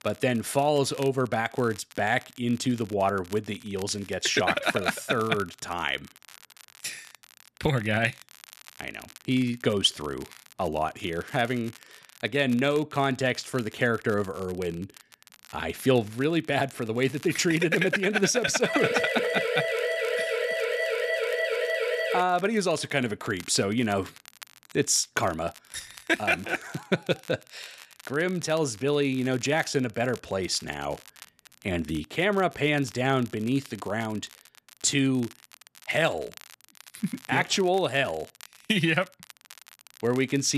but then falls over backwards back into the water with the eels and gets shocked for the third time. Poor guy. I know. He goes through a lot here. Having, again, no context for the character of Irwin, I feel really bad for the way that they treated him at the end of this episode. Uh, but he was also kind of a creep. So, you know, it's karma. Um, Grim tells Billy, you know, Jack's in a better place now. And the camera pans down beneath the ground to hell. Yep. Actual hell. Yep. Where we can